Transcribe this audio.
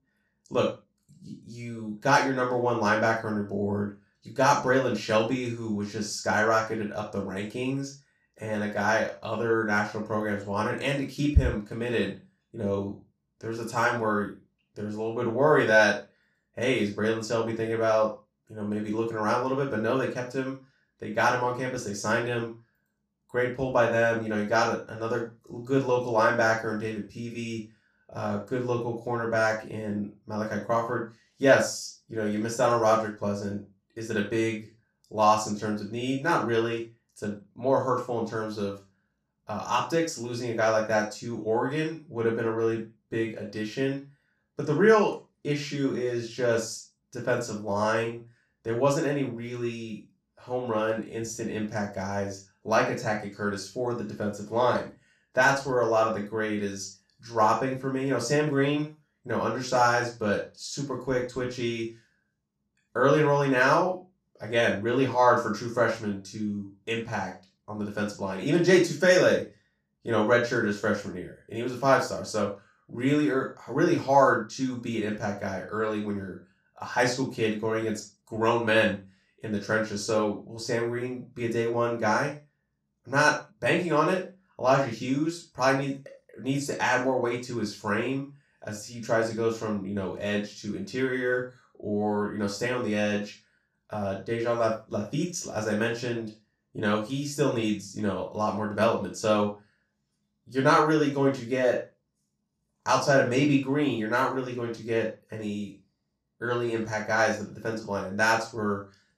look, you got your number one linebacker on your board. You got Braylon Shelby, who was just skyrocketed up the rankings and a guy other national programs wanted. And to keep him committed, you know, there's a time where there's a little bit of worry that, hey, is Braylon Shelby thinking about, you know, maybe looking around a little bit? But no, they kept him. They got him on campus, they signed him great pull by them you know you got a, another good local linebacker in david peavy uh, good local cornerback in malachi crawford yes you know you missed out on roderick pleasant is it a big loss in terms of need not really it's a more hurtful in terms of uh, optics losing a guy like that to oregon would have been a really big addition but the real issue is just defensive line there wasn't any really home run instant impact guys like attack attacking Curtis for the defensive line. That's where a lot of the grade is dropping for me. You know, Sam Green, you know, undersized, but super quick, twitchy. Early and rolling now, again, really hard for true freshmen to impact on the defensive line. Even Jay Tufele, you know, redshirted his freshman year, and he was a five-star. So really, really hard to be an impact guy early when you're a high school kid going against grown men in the trenches. So will Sam Green be a day one guy? I'm not banking on it. Elijah Hughes probably need, needs to add more weight to his frame as he tries to go from you know edge to interior or you know stay on the edge. Uh, Dejan Laf- Lafitte, as I mentioned, you know he still needs you know a lot more development. So you're not really going to get outside of maybe Green. You're not really going to get any early impact guys at the defensive line, and that's where.